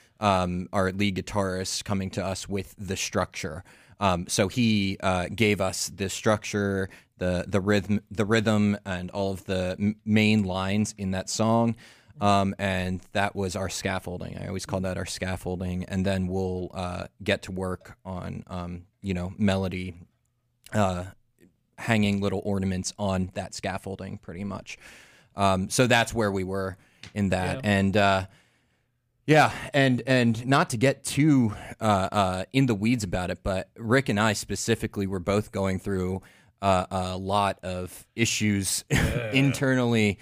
our lead guitarist, coming to us with the structure. Um, so he uh, gave us the structure. The, the rhythm the rhythm and all of the m- main lines in that song, um, and that was our scaffolding. I always call that our scaffolding, and then we'll uh, get to work on um, you know melody, uh, hanging little ornaments on that scaffolding, pretty much. Um, so that's where we were in that, yeah. and uh, yeah, and and not to get too uh, uh, in the weeds about it, but Rick and I specifically were both going through. Uh, a lot of issues yeah. internally